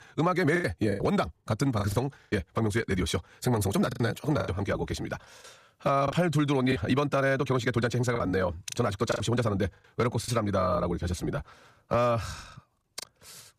음악의 매제, 예, 원당. 같은 방송, 예, 박명수의 레디오쇼 생방송. 좀 낫지 않나요? 조금 낫죠? 함께하고 계십니다. 아, 팔둘둘 언니. 이번 달에도 결혼식에 돌잔치 행사가 많네요. 저는 아직도 짝없이 혼자 사는데 외롭고 쓸쓸합니다. 라고 이렇게 하셨습니다. 아,